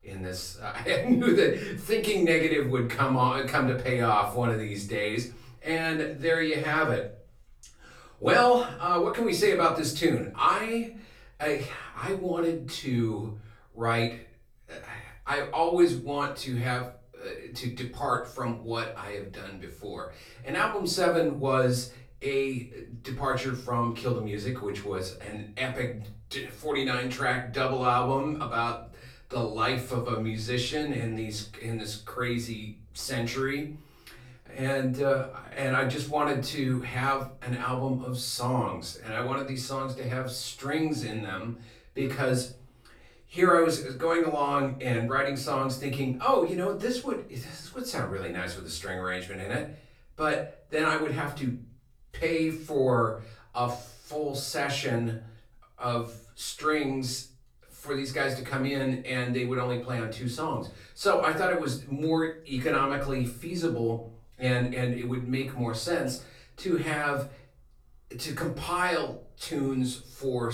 in this uh, i knew that thinking negative would come off, come to pay off one of these days and there you have it well uh, what can we say about this tune I, I i wanted to write i always want to have uh, to depart from what i have done before and album seven was a departure from *Kill the Music*, which was an epic forty-nine track double album about the life of a musician in these in this crazy century, and uh, and I just wanted to have an album of songs, and I wanted these songs to have strings in them because here I was going along and writing songs, thinking, oh, you know, this would this would sound really nice with a string arrangement in it, but then I would have to pay for a full session of strings for these guys to come in and they would only play on two songs. So I thought it was more economically feasible and and it would make more sense to have to compile tunes for